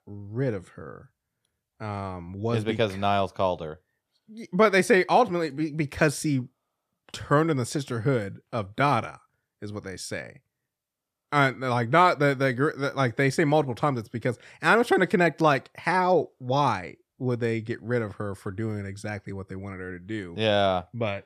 rid of her um was because, because niles called her but they say ultimately because she turned in the sisterhood of dada is what they say uh, like not the, the the like they say multiple times it's because and I was trying to connect like how why would they get rid of her for doing exactly what they wanted her to do yeah but